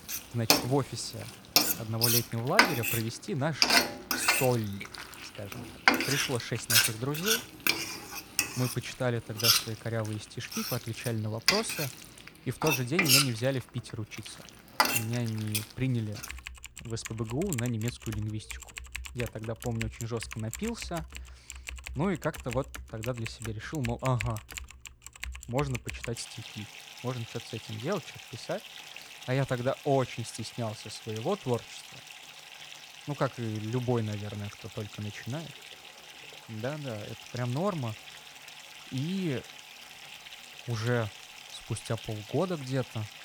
Значит, в офисе одного летнего лагеря провести наш солик, скажем так. Пришло шесть наших друзей, мы почитали тогда свои корявые стишки, поотвечали на вопросы, и в тот же день меня не взяли в Питер учиться, меня не приняли в СПбГУ на немецкую лингвистику. Я тогда помню очень жестко напился, ну и как-то вот тогда для себя решил, мол, ага, можно почитать стихи, можно что-то с этим делать, что-то писать. А я тогда очень стеснялся своего творчества. Ну, как и любой, наверное, кто только начинает. Да, да, это прям норма. И уже спустя полгода где-то,